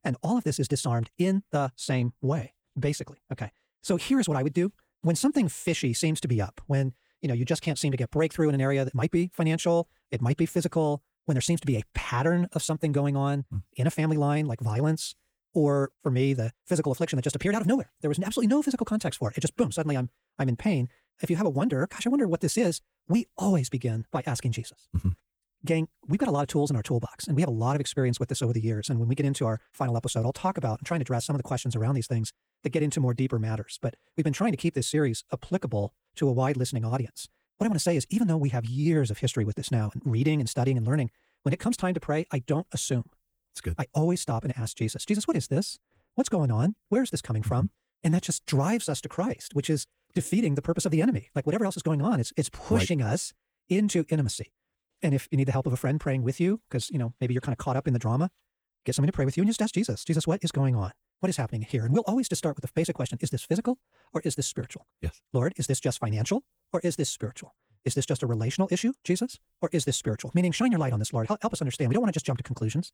And all of this is disarmed in the same way basically. Okay. So here is what I would do when something fishy seems to be up, when you know, you just can't seem to get breakthrough in an area that might be financial, it might be physical, when there seems to be a pattern of something going on mm. in a family line, like violence, or for me, the physical affliction that just appeared out of nowhere, there was absolutely no physical context for it. It just boom, suddenly I'm, I'm in pain. If you have a wonder, gosh, I wonder what this is. We always begin by asking Jesus, mm-hmm. gang. We've got a lot of tools in our toolbox, and we have a lot of experience with this over the years. And when we get into our final episode, I'll talk about and try and address some of the questions around these things that get into more deeper matters. But we've been trying to keep this series applicable to a wide listening audience. What I want to say is even though we have years of history with this now, and reading and studying and learning, when it comes time to pray, I don't assume. It's good. I always stop and ask Jesus, Jesus what is this? What's going on? Where is this coming mm-hmm. from? And that just drives us to Christ, which is defeating the purpose of the enemy. Like whatever else is going on, it's, it's pushing right. us into intimacy. And if you need the help of a friend praying with you because, you know, maybe you're kind of caught up in the drama, get somebody to pray with you and you just ask Jesus, Jesus what is going on? What is happening here? And we'll always just start with the basic question Is this physical or is this spiritual? Yes. Lord, is this just financial or is this spiritual? Is this just a relational issue, Jesus, or is this spiritual? Meaning, shine your light on this, Lord. Help us understand. We don't want to just jump to conclusions.